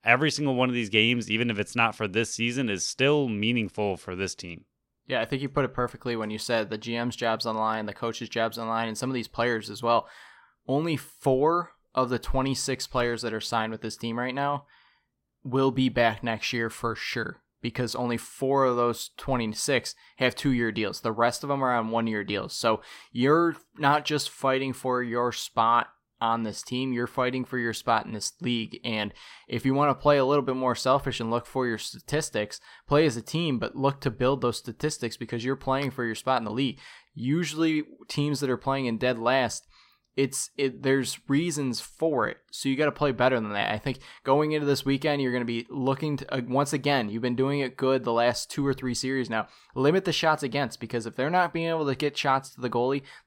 every single one of these games, even if it's not for this season, is still meaningful for this team. Yeah, I think you put it perfectly when you said the GM's jobs online, the, the coach's jobs online, and some of these players as well. Only four of the 26 players that are signed with this team right now. Will be back next year for sure because only four of those 26 have two year deals, the rest of them are on one year deals. So, you're not just fighting for your spot on this team, you're fighting for your spot in this league. And if you want to play a little bit more selfish and look for your statistics, play as a team, but look to build those statistics because you're playing for your spot in the league. Usually, teams that are playing in dead last. It's it. There's reasons for it, so you got to play better than that. I think going into this weekend, you're going to be looking to uh, once again. You've been doing it good the last two or three series. Now limit the shots against because if they're not being able to get shots to the goalie,